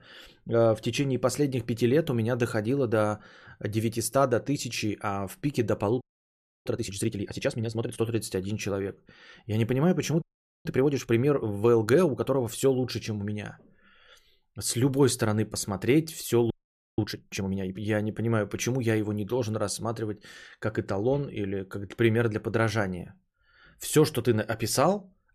В течение последних пяти лет у меня доходило до 900, до 1000, а в пике до полутора тысяч зрителей. А сейчас меня смотрит 131 человек. Я не понимаю, почему ты приводишь пример в ЛГ, у которого все лучше, чем у меня. С любой стороны посмотреть все лучше, чем у меня. И я не понимаю, почему я его не должен рассматривать как эталон или как пример для подражания. Все, что ты описал,